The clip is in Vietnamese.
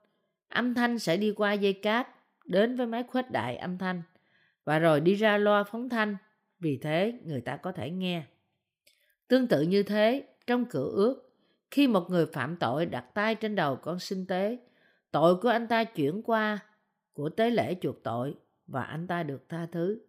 âm thanh sẽ đi qua dây cáp đến với máy khuếch đại âm thanh và rồi đi ra loa phóng thanh vì thế người ta có thể nghe tương tự như thế trong cửa ước khi một người phạm tội đặt tay trên đầu con sinh tế tội của anh ta chuyển qua của tế lễ chuộc tội và anh ta được tha thứ